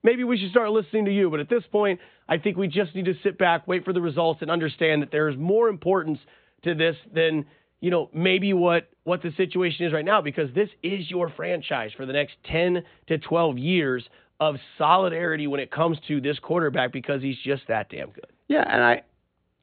maybe we should start listening to you but at this point i think we just need to sit back wait for the results and understand that there is more importance to this than you know maybe what what the situation is right now because this is your franchise for the next 10 to 12 years of solidarity when it comes to this quarterback because he's just that damn good yeah and i